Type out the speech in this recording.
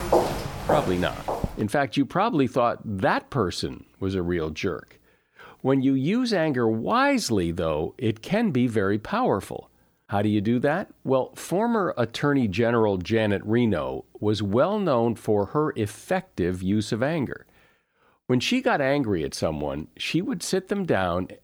Probably not. In fact, you probably thought that person was a real jerk. When you use anger wisely, though, it can be very powerful. How do you do that? Well, former Attorney General Janet Reno was well known for her effective use of anger. When she got angry at someone, she would sit them down